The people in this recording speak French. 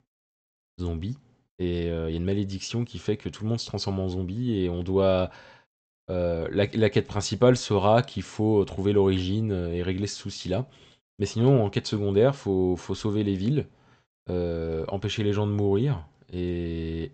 zombie. Et il euh, y a une malédiction qui fait que tout le monde se transforme en zombie et on doit. Euh, la, la quête principale sera qu'il faut trouver l'origine et régler ce souci-là. Mais sinon, en quête secondaire, il faut, faut sauver les villes, euh, empêcher les gens de mourir. Et,